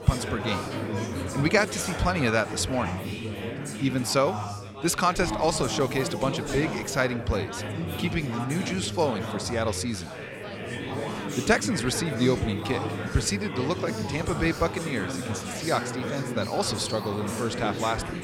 punts per game, and we got to see plenty of that this morning. Even so, this contest also showcased a bunch of big, exciting plays keeping the new juice flowing for Seattle season. The Texans received the opening kick and proceeded to look like the Tampa Bay Buccaneers against a Seahawks defense that also struggled in the first half last